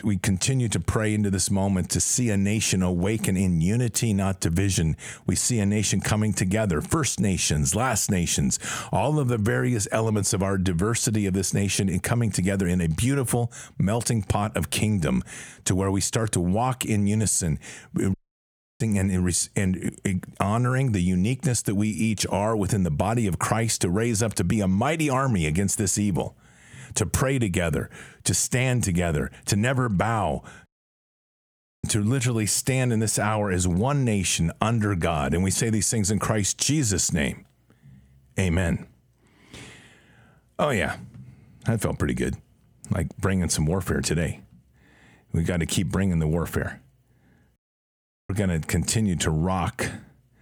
we continue to pray into this moment to see a nation awaken in unity, not division. We see a nation coming together, first nations, last nations, all of the various elements of our diversity of this nation in coming together in a beautiful melting pot of kingdom to where we start to walk in unison, recognizing and, and honoring the uniqueness that we each are within the body of Christ to raise up to be a mighty army against this evil, to pray together. To stand together, to never bow, and to literally stand in this hour as one nation under God. And we say these things in Christ Jesus' name. Amen. Oh, yeah, that felt pretty good. Like bringing some warfare today. We've got to keep bringing the warfare. we're going to continue to rock